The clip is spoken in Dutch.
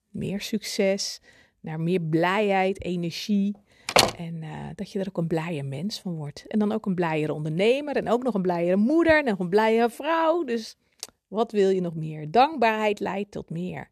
meer succes, naar meer blijheid, energie. En uh, dat je er ook een blijer mens van wordt. En dan ook een blijere ondernemer en ook nog een blijere moeder en nog een blijere vrouw. Dus wat wil je nog meer? Dankbaarheid leidt tot meer.